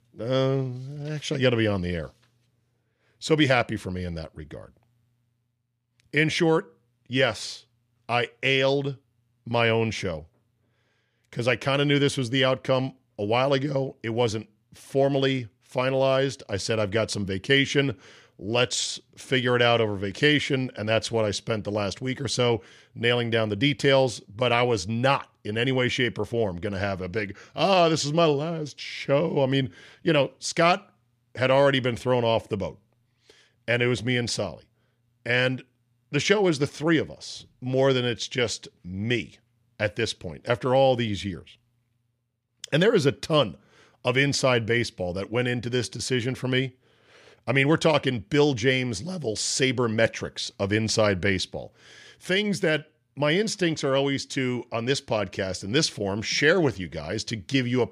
Uh, actually, you got to be on the air. So be happy for me in that regard. In short, yes, I ailed my own show because I kind of knew this was the outcome a while ago. It wasn't formally. Finalized. I said I've got some vacation. Let's figure it out over vacation, and that's what I spent the last week or so nailing down the details. But I was not, in any way, shape, or form, going to have a big ah. Oh, this is my last show. I mean, you know, Scott had already been thrown off the boat, and it was me and Sally, and the show is the three of us more than it's just me at this point after all these years, and there is a ton. Of inside baseball that went into this decision for me. I mean, we're talking Bill James level saber metrics of inside baseball. Things that my instincts are always to, on this podcast, in this forum, share with you guys to give you a